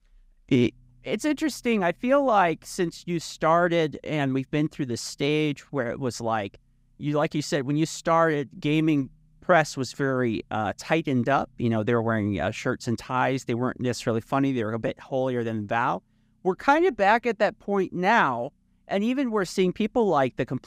it's interesting i feel like since you started and we've been through the stage where it was like you like you said when you started gaming press was very uh, tightened up you know they were wearing uh, shirts and ties they weren't necessarily funny they were a bit holier than thou we're kind of back at that point now and even we're seeing people like the